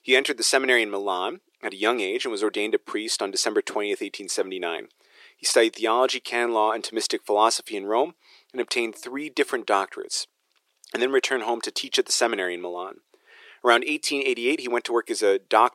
He entered the seminary in Milan at a young age and was ordained a priest on December 20, 1879. He studied theology, canon law and Thomistic philosophy in Rome and obtained three different doctorates and then returned home to teach at the seminary in Milan. Around 1888, he went to work as a